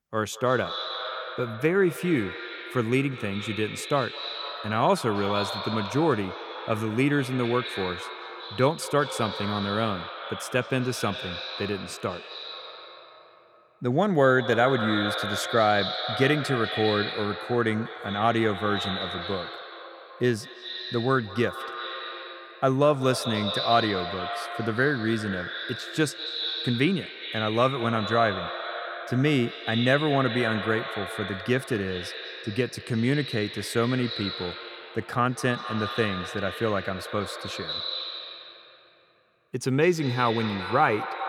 or a startup, but very few for leading things you didn't start. And I also realized that the majority of the leaders in the workforce don't start something on their own, but step into something they didn't start. The one word that I would use to describe getting to record or recording an audio version of the book is the word gift. I love listening to audiobooks for the very reason of it's just convenient and I love it when I'm driving. To me, I never want to be ungrateful for the gift it is to get to communicate to so many people the content and the things that I feel like I'm supposed to share. It's amazing how when you write